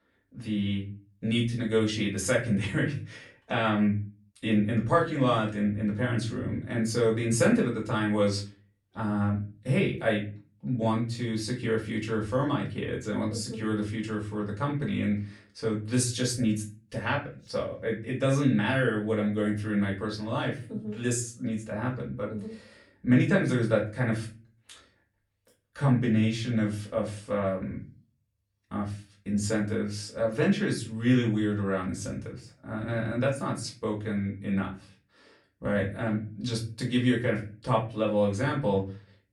the need to negotiate the secondary, um in in the parking lot, in in the parents' room, and so the incentive at the time was. Um, hey I want to secure a future for my kids I want to mm-hmm. secure the future for the company and so this just needs to happen so it, it doesn't matter what I'm going through in my personal life mm-hmm. this needs to happen but mm-hmm. many times there is that kind of combination of of um, of incentives uh, venture is really weird around incentives uh, and, and that's not spoken enough right um, just to give you a kind of Top level example,